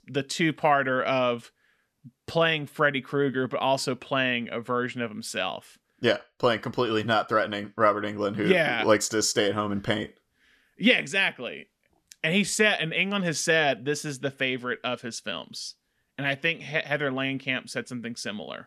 the, the two parter of playing Freddy Krueger, but also playing a version of himself. Yeah, playing completely not threatening Robert England who yeah. likes to stay at home and paint. Yeah, exactly. And he said and England has said this is the favorite of his films. And I think Heather Langkamp said something similar.